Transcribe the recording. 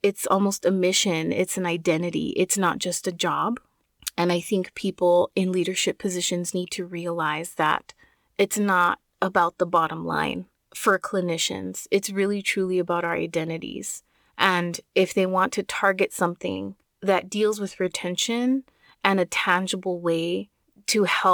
it's almost a mission, it's an identity, it's not just a job. And I think people in leadership positions need to realize that. It's not about the bottom line for clinicians. It's really truly about our identities. And if they want to target something that deals with retention and a tangible way to